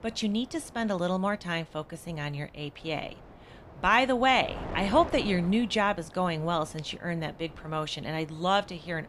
but you need to spend a little more time focusing on your APA. By the way, I hope that your new job is going well since you earned that big promotion, and I'd love to hear an